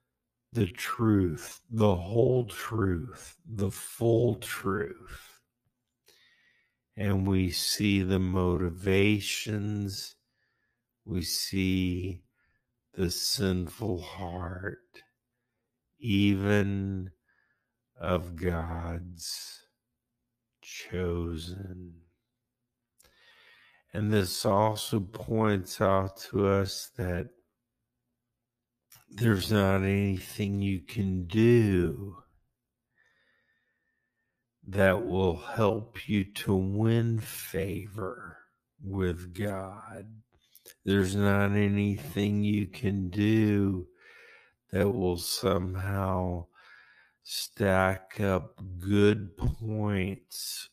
the truth, the whole truth, the full truth. And we see the motivations, we see the sinful heart, even of God's chosen. And this also points out to us that there's not anything you can do that will help you to win favor with God. There's not anything you can do that will somehow stack up good points